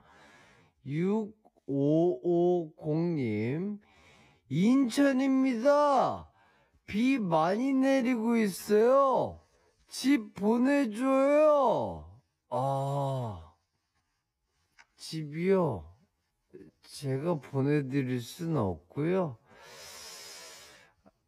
6550님 인천입니다 비 많이 내리고 있어요 집 보내줘요 어, 집이요? 제가 보내드릴 수는 없고요